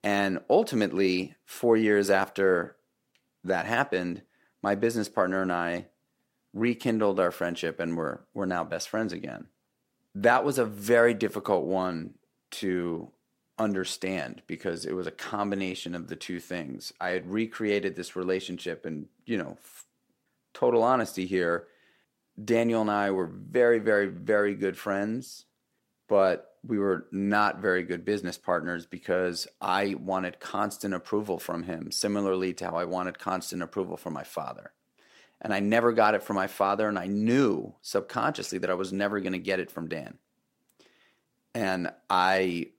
And ultimately, four years after that happened, my business partner and I rekindled our friendship and we're, we're now best friends again. That was a very difficult one to understand because it was a combination of the two things. I had recreated this relationship and, you know, total honesty here. Daniel and I were very, very, very good friends, but we were not very good business partners because I wanted constant approval from him. Similarly to how I wanted constant approval from my father, and I never got it from my father, and I knew subconsciously that I was never going to get it from Dan. And I